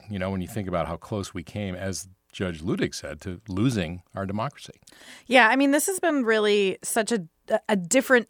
you know when you think about how close we came as judge ludig said to losing our democracy yeah i mean this has been really such a a different